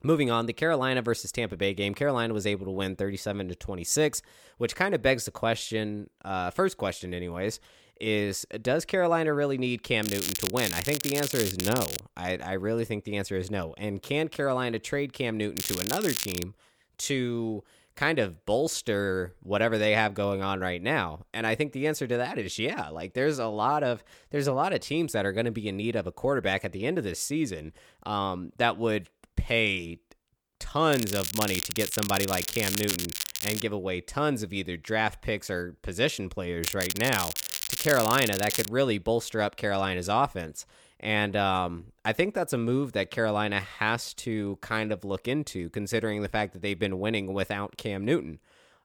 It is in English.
moving on, the Carolina versus Tampa Bay game. Carolina was able to win thirty-seven to twenty-six, which kind of begs the question. Uh, first question, anyways. Is does Carolina really need Cam Newton to win? I think the answer is no. I, I really think the answer is no. And can Carolina trade Cam Newton to another team to kind of bolster whatever they have going on right now? And I think the answer to that is yeah. Like there's a lot of there's a lot of teams that are gonna be in need of a quarterback at the end of this season um that would pay Tons of money to get somebody like Cam Newton and give away tons of either draft picks or position players right now to Carolina. That could really bolster up Carolina's offense, and um, I think that's a move that Carolina has to kind of look into, considering the fact that they've been winning without Cam Newton. Uh,